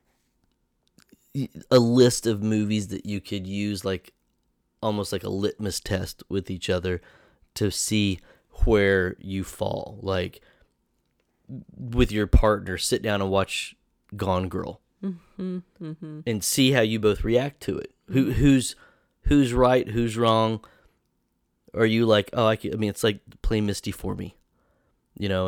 a list of movies that you could use, like almost like a litmus test with each other to see where you fall. Like with your partner, sit down and watch Gone Girl mm-hmm, mm-hmm. and see how you both react to it. Who Who's who's right? Who's wrong? Are you like, oh, I, I mean, it's like play Misty for me. You know,